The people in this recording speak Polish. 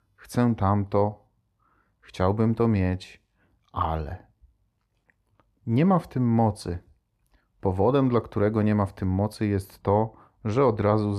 chcę tamto, chciałbym to mieć ale. Nie ma w tym mocy. Powodem, dla którego nie ma w tym mocy, jest to, że od razu